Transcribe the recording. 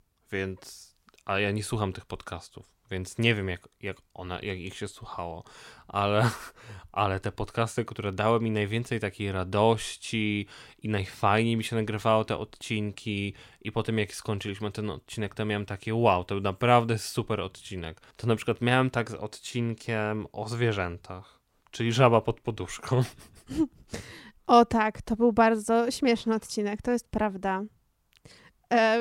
więc. A ja nie słucham tych podcastów więc nie wiem, jak jak, ona, jak ich się słuchało, ale, ale te podcasty, które dały mi najwięcej takiej radości i najfajniej mi się nagrywały te odcinki i po tym, jak skończyliśmy ten odcinek, to miałem takie wow, to był naprawdę super odcinek. To na przykład miałem tak z odcinkiem o zwierzętach, czyli żaba pod poduszką. o tak, to był bardzo śmieszny odcinek, to jest prawda.